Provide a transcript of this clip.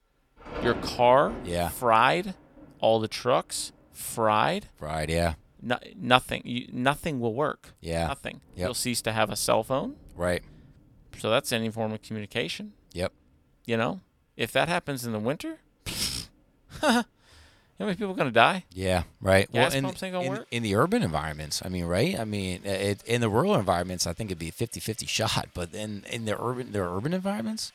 your car. Yeah. Fried. All the trucks. Fried. Fried, yeah. No- nothing. You, nothing will work. Yeah. Nothing. Yep. You'll cease to have a cell phone. Right. So that's any form of communication. Yep. You know? If that happens in the winter, you know how many people are going to die? Yeah, right. The well, gas pumps in, the, ain't in, work? in the urban environments, I mean, right. I mean, it, in the rural environments, I think it'd be a 50-50 shot. But in in the urban, their urban environments,